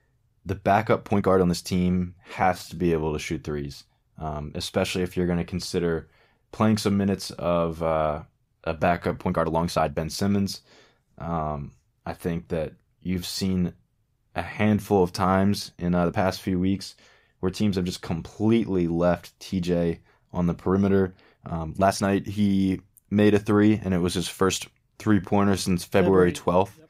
the backup point guard on this team has to be able to shoot threes. Um, especially if you're going to consider playing some minutes of uh, a backup point guard alongside Ben Simmons. Um, I think that you've seen a handful of times in uh, the past few weeks where teams have just completely left TJ on the perimeter. Um, last night, he made a three, and it was his first three pointer since February 12th.